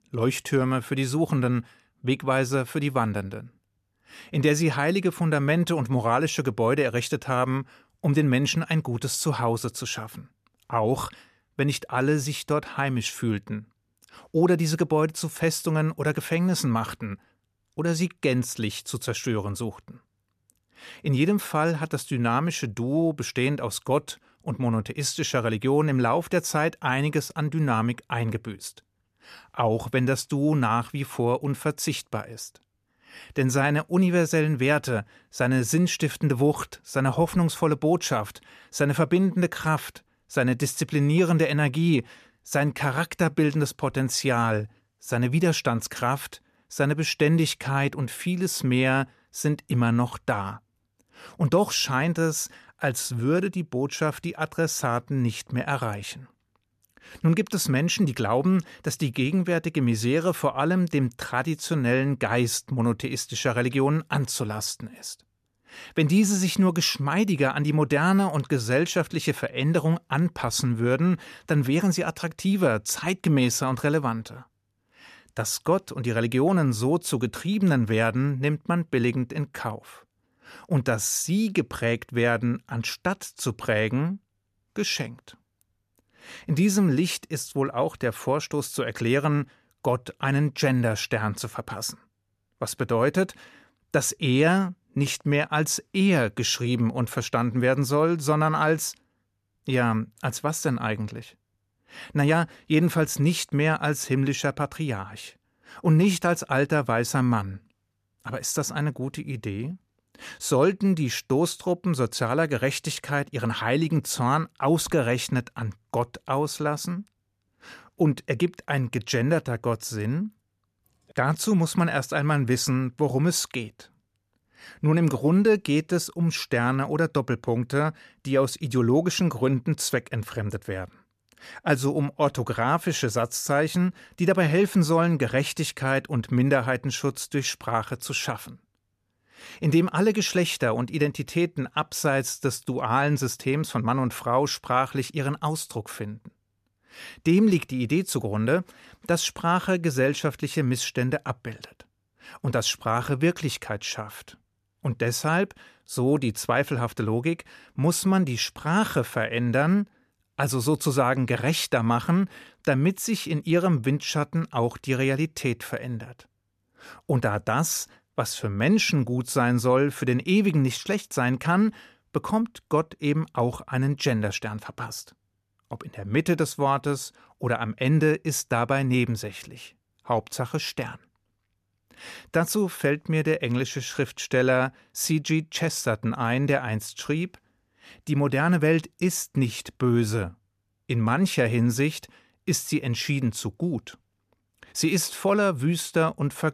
Leuchttürme für die Suchenden, Wegweiser für die Wandernden. In der sie heilige Fundamente und moralische Gebäude errichtet haben, um den Menschen ein gutes Zuhause zu schaffen. Auch wenn nicht alle sich dort heimisch fühlten. Oder diese Gebäude zu Festungen oder Gefängnissen machten. Oder sie gänzlich zu zerstören suchten. In jedem Fall hat das dynamische Duo, bestehend aus Gott und monotheistischer Religion, im Lauf der Zeit einiges an Dynamik eingebüßt. Auch wenn das Duo nach wie vor unverzichtbar ist. Denn seine universellen Werte, seine sinnstiftende Wucht, seine hoffnungsvolle Botschaft, seine verbindende Kraft, seine disziplinierende Energie, sein charakterbildendes Potenzial, seine Widerstandskraft, seine Beständigkeit und vieles mehr sind immer noch da und doch scheint es, als würde die Botschaft die Adressaten nicht mehr erreichen. Nun gibt es Menschen, die glauben, dass die gegenwärtige Misere vor allem dem traditionellen Geist monotheistischer Religionen anzulasten ist. Wenn diese sich nur geschmeidiger an die moderne und gesellschaftliche Veränderung anpassen würden, dann wären sie attraktiver, zeitgemäßer und relevanter. Dass Gott und die Religionen so zu getriebenen werden, nimmt man billigend in Kauf und dass sie geprägt werden anstatt zu prägen geschenkt in diesem licht ist wohl auch der vorstoß zu erklären gott einen genderstern zu verpassen was bedeutet dass er nicht mehr als er geschrieben und verstanden werden soll sondern als ja als was denn eigentlich na ja jedenfalls nicht mehr als himmlischer patriarch und nicht als alter weißer mann aber ist das eine gute idee Sollten die Stoßtruppen sozialer Gerechtigkeit ihren heiligen Zorn ausgerechnet an Gott auslassen? Und ergibt ein gegenderter Gott Sinn? Dazu muss man erst einmal wissen, worum es geht. Nun im Grunde geht es um Sterne oder Doppelpunkte, die aus ideologischen Gründen zweckentfremdet werden. Also um orthografische Satzzeichen, die dabei helfen sollen, Gerechtigkeit und Minderheitenschutz durch Sprache zu schaffen indem alle Geschlechter und Identitäten abseits des dualen Systems von Mann und Frau sprachlich ihren Ausdruck finden. Dem liegt die Idee zugrunde, dass Sprache gesellschaftliche Missstände abbildet und dass Sprache Wirklichkeit schafft. Und deshalb, so die zweifelhafte Logik, muss man die Sprache verändern, also sozusagen gerechter machen, damit sich in ihrem Windschatten auch die Realität verändert. Und da das, was für Menschen gut sein soll, für den Ewigen nicht schlecht sein kann, bekommt Gott eben auch einen Genderstern verpasst. Ob in der Mitte des Wortes oder am Ende ist dabei nebensächlich. Hauptsache Stern. Dazu fällt mir der englische Schriftsteller C.G. Chesterton ein, der einst schrieb, Die moderne Welt ist nicht böse. In mancher Hinsicht ist sie entschieden zu gut. Sie ist voller Wüster und